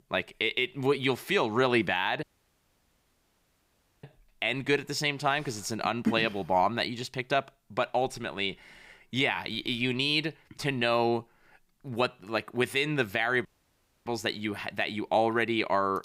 like it, it, you'll feel really bad and good at the same time because it's an unplayable bomb that you just picked up but ultimately yeah y- you need to know what like within the variables that you ha- that you already